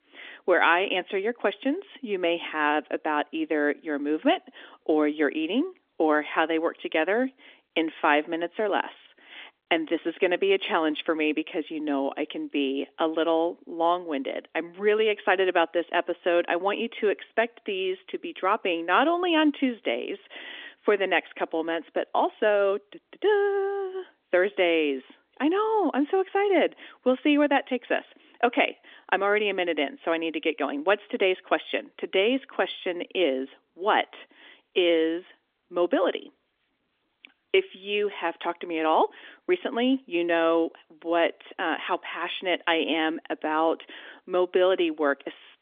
where i answer your questions you may have about either your movement or your eating or how they work together in 5 minutes or less and this is going to be a challenge for me because you know i can be a little long-winded i'm really excited about this episode i want you to expect these to be dropping not only on tuesdays for the next couple of months but also da, da, da, thursdays I know. I'm so excited. We'll see where that takes us. Okay, I'm already a minute in, so I need to get going. What's today's question? Today's question is what is mobility? If you have talked to me at all recently, you know what uh, how passionate I am about mobility work,